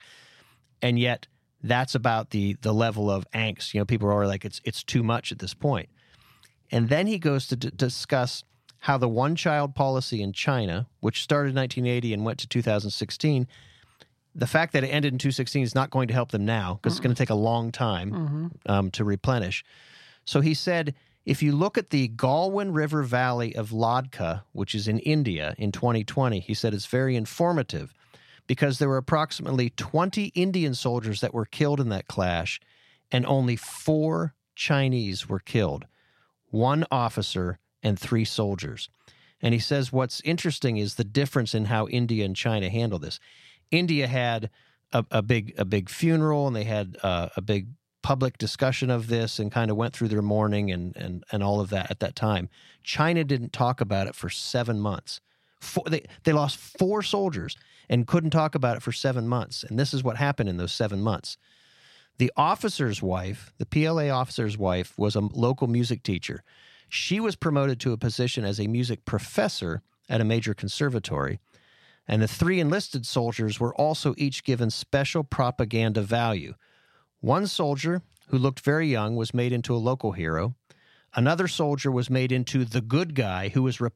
And yet, that's about the the level of angst. You know, people are like, it's it's too much at this point. And then he goes to d- discuss how the one-child policy in China, which started in 1980 and went to 2016, the fact that it ended in 2016 is not going to help them now, because mm-hmm. it's going to take a long time mm-hmm. um, to replenish. So he said... If you look at the Galwan River Valley of Ladka, which is in India in 2020 he said it's very informative because there were approximately 20 Indian soldiers that were killed in that clash and only 4 Chinese were killed one officer and 3 soldiers and he says what's interesting is the difference in how India and China handle this India had a, a big a big funeral and they had uh, a big Public discussion of this and kind of went through their mourning and, and, and all of that at that time. China didn't talk about it for seven months. Four, they, they lost four soldiers and couldn't talk about it for seven months. And this is what happened in those seven months. The officer's wife, the PLA officer's wife, was a local music teacher. She was promoted to a position as a music professor at a major conservatory. And the three enlisted soldiers were also each given special propaganda value one soldier who looked very young was made into a local hero another soldier was made into the good guy who is